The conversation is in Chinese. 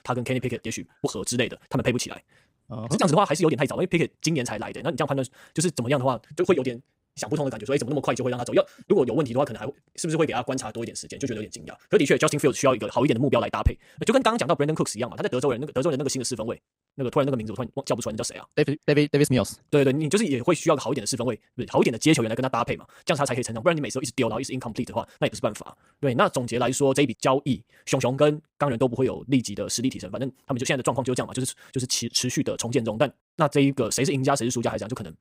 他跟 Kenny Picket 也许不合之类的，他们配不起来。呃、可是这样子的话，还是有点太早，因为 Picket 今年才来的。那你这样判断就是怎么样的话，就会有点。想不通的感觉，说，诶、欸、怎么那么快就会让他走？要如果有问题的话，可能还会是不是会给他观察多一点时间，就觉得有点惊讶。可是的确，Justin Fields 需要一个好一点的目标来搭配，就跟刚刚讲到 Brandon Cooks 一样嘛。他在德州人那个德州人的那个新的四分卫，那个突然那个名字我突然忘叫不出来，那叫谁啊？David David Davis Mills。对对对，你就是也会需要个好一点的四分卫。不是好一点的接球员来跟他搭配嘛，这样子他才可以成长，不然你每次都一直丢，然后一直 incomplete 的话，那也不是办法。对，那总结来说，这一笔交易，熊熊跟钢人都不会有立即的实力提升，反正他们就现在的状况就是这样嘛，就是就是持持续的重建中。但那这一个谁是赢家，谁是输家，还是怎样，就可能